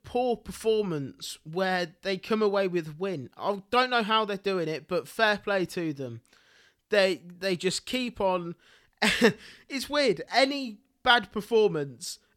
poor performance where they come away with win i don't know how they're doing it but fair play to them they they just keep on it's weird any bad performance